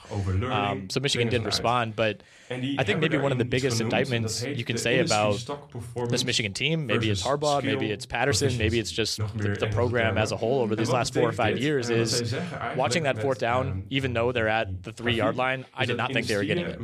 um, so michigan did respond but i think maybe one of the biggest indictments you can say about this michigan team maybe it's harbaugh maybe it's patterson maybe it's just the the program as a whole over these last four or five years is watching that fourth down even though they're at the three yard line i did not think they were getting it